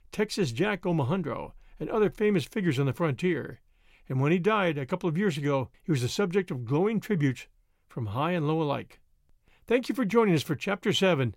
Texas Jack Omahundro, and other famous figures on the frontier. And when he died a couple of years ago, he was the subject of glowing tributes from high and low alike. Thank you for joining us for Chapter 7